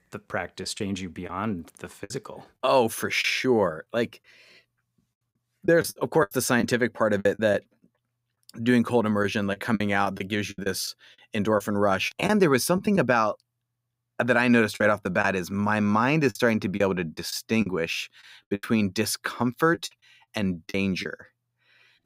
the practice change you beyond the physical oh for sure like there's of course the scientific part of it that doing cold immersion like coming out that gives you this endorphin rush and there was something about that i noticed right off the bat is my mind is starting to be able to distinguish between discomfort and danger